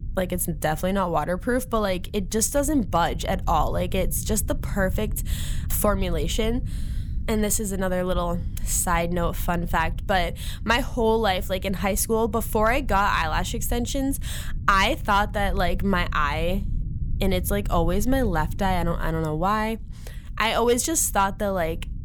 like it's definitely not waterproof but like it just doesn't budge at all like it's just the perfect formulation and this is another little side note fun fact but my whole life like in high school before I got eyelash extensions I thought that like my eye and it's like always my left eye I don't I don't know why I always just thought that like